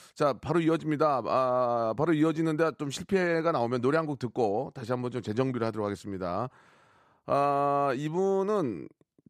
자, 바로 이어집니다. 아, 바로 이어지는데 좀 실패가 나오면 노래 한곡 듣고 다시 한번좀 재정비를 하도록 하겠습니다. 아, 이분은